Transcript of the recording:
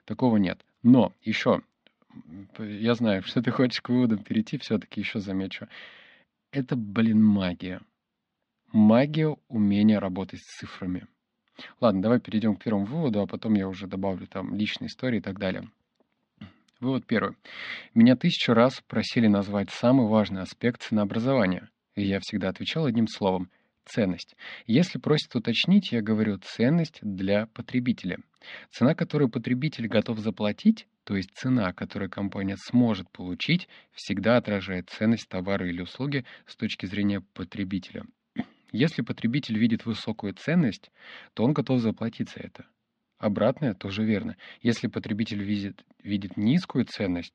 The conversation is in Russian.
такого нет. Но еще, я знаю, что ты хочешь к выводам перейти, все-таки еще замечу. Это, блин, магия магия умения работать с цифрами. Ладно, давай перейдем к первому выводу, а потом я уже добавлю там личные истории и так далее. Вывод первый. Меня тысячу раз просили назвать самый важный аспект ценообразования. И я всегда отвечал одним словом – ценность. Если просят уточнить, я говорю – ценность для потребителя. Цена, которую потребитель готов заплатить, то есть цена, которую компания сможет получить, всегда отражает ценность товара или услуги с точки зрения потребителя. Если потребитель видит высокую ценность, то он готов заплатить за это. Обратное, тоже верно. Если потребитель видит, видит низкую